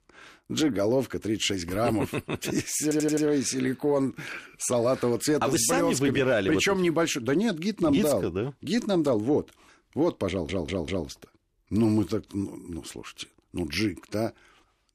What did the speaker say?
Джиголовка 36 граммов, силикон салатового цвета. А вы блюзгами. сами выбирали? Причем вот небольшой. Да нет, гид нам Диска, дал. Да? Гид нам дал. Вот, вот, пожалуйста. Ну, мы так, ну, ну слушайте, ну, джик, да?